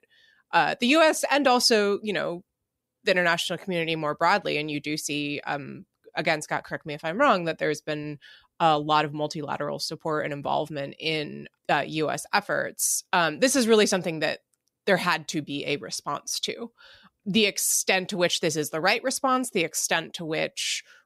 uh, the US and also, you know, the international community more broadly, and you do see, um, Again, Scott, correct me if I'm wrong, that there's been a lot of multilateral support and involvement in uh, US efforts. Um, this is really something that there had to be a response to. The extent to which this is the right response, the extent to which